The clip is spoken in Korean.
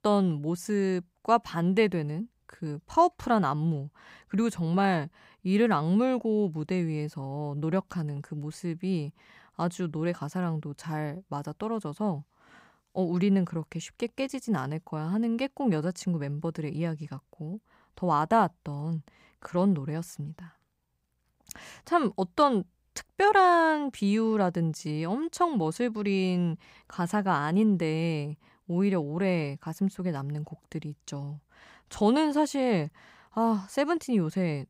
모습과 반대되는. 그 파워풀한 안무, 그리고 정말 이를 악물고 무대 위에서 노력하는 그 모습이 아주 노래 가사랑도 잘 맞아 떨어져서 어, 우리는 그렇게 쉽게 깨지진 않을 거야 하는 게꼭 여자친구 멤버들의 이야기 같고 더 와닿았던 그런 노래였습니다. 참 어떤 특별한 비유라든지 엄청 멋을 부린 가사가 아닌데 오히려 오래 가슴속에 남는 곡들이 있죠. 저는 사실 아, 세븐틴이 요새